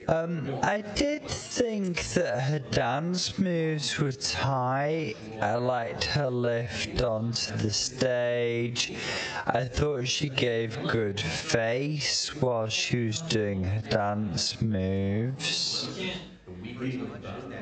Um, i did think that her dance moves were tight i liked her lift onto the stage i thought she gave good face while she was doing her dance moves